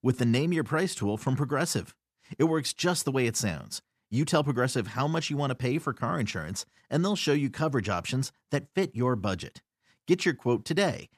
with the Name Your Price tool from Progressive. It works just the way it sounds. You tell Progressive how much you want to pay for car insurance, and they'll show you coverage options that fit your budget. Get your quote today